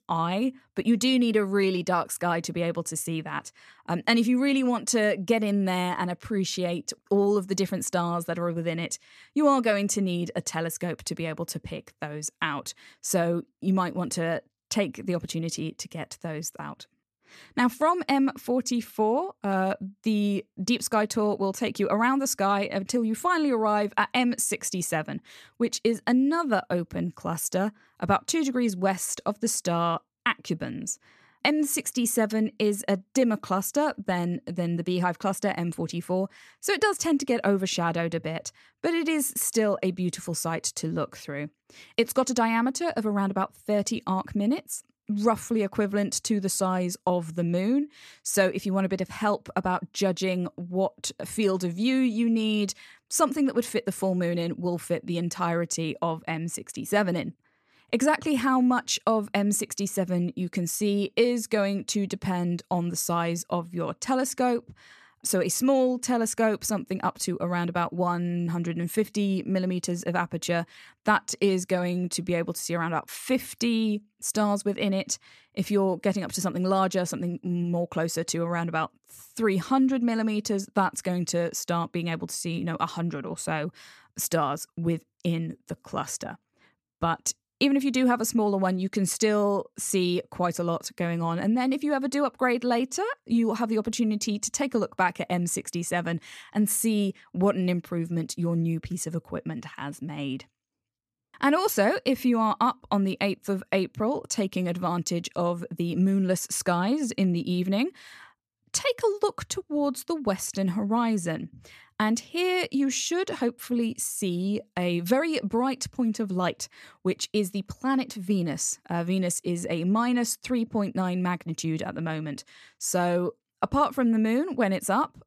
eye, but you do need a really dark sky to be able to see that. Um, and if you really want to get in there and appreciate all of the different stars that are within it, you are going to need a telescope to be able to pick those out. So you might want to take the opportunity to get those out. Now, from M44, uh, the deep sky tour will take you around the sky until you finally arrive at M67, which is another open cluster about two degrees west of the star Acubans. M67 is a dimmer cluster than, than the beehive cluster M44, so it does tend to get overshadowed a bit, but it is still a beautiful sight to look through. It's got a diameter of around about 30 arc minutes. Roughly equivalent to the size of the moon. So, if you want a bit of help about judging what field of view you need, something that would fit the full moon in will fit the entirety of M67 in. Exactly how much of M67 you can see is going to depend on the size of your telescope. So, a small telescope, something up to around about 150 millimeters of aperture, that is going to be able to see around about 50 stars within it. If you're getting up to something larger, something more closer to around about 300 millimeters, that's going to start being able to see, you know, 100 or so stars within the cluster. But even if you do have a smaller one, you can still see quite a lot going on. And then, if you ever do upgrade later, you will have the opportunity to take a look back at M67 and see what an improvement your new piece of equipment has made. And also, if you are up on the 8th of April, taking advantage of the moonless skies in the evening, take a look towards the western horizon. And here you should hopefully see a very bright point of light, which is the planet Venus. Uh, Venus is a minus 3.9 magnitude at the moment. So, apart from the moon, when it's up,